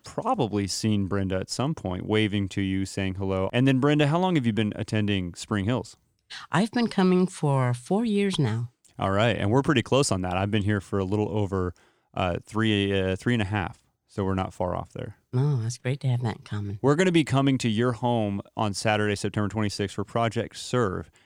probably seen brenda at some point waving to you saying hello and then brenda how long have you been attending spring hills i've been coming for four years now all right and we're pretty close on that i've been here for a little over uh, three uh, three and a half so we're not far off there oh that's great to have that in common. we're going to be coming to your home on saturday september 26th for project serve